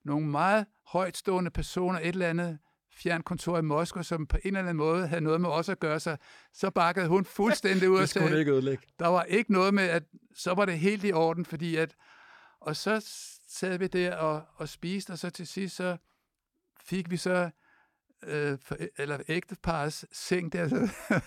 nogle meget højtstående personer et eller andet. Fjernkontor i Moskva, som på en eller anden måde havde noget med os at gøre sig, så bakkede hun fuldstændig ud af det. Skulle ikke der var ikke noget med, at så var det helt i orden, fordi at og så sad vi der og, og spiste og så til sidst så fik vi så øh, for, eller ægteparrets seng der.